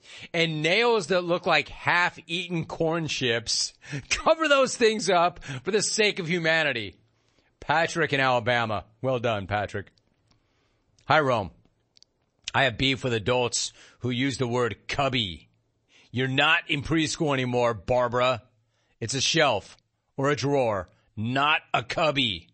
and nails that look like half eaten corn chips cover those things up for the sake of humanity patrick in alabama well done patrick hi rome i have beef with adults who use the word cubby you're not in preschool anymore barbara it's a shelf or a drawer not a cubby